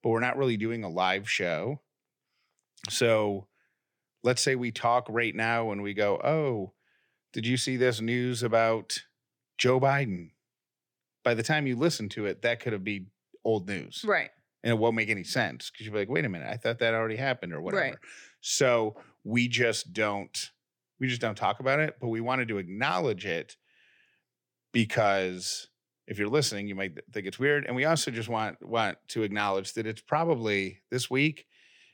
we're not really doing a live show. So let's say we talk right now and we go, Oh, did you see this news about Joe Biden? By the time you listen to it, that could have been old news. Right. And it won't make any sense. Cause you'll be like, wait a minute, I thought that already happened or whatever. Right. So we just don't we just don't talk about it, but we wanted to acknowledge it because. If you're listening, you might think it's weird and we also just want want to acknowledge that it's probably this week